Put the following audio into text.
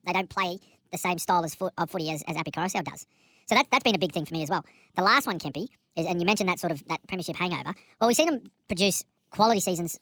they don't play the same style as foot, of footy as as Abicorussel does so that that's been a big thing for me as well the last one Kempi, is and you mentioned that sort of that premiership hangover well we've seen them produce quality seasons